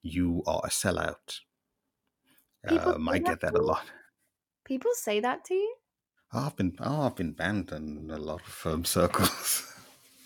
you are a sellout." Uh, I might that get that to- a lot. People say that to you. I've been, I've been banned in a lot of firm um, circles.